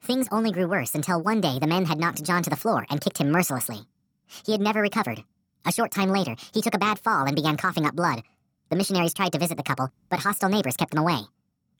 Things only grew worse until one day the men had knocked John to the floor and kicked him mercilessly. He had never recovered. A short time later, he took a bad fall and began coughing up blood. The missionaries tried to visit the couple, but hostile neighbors kept them away.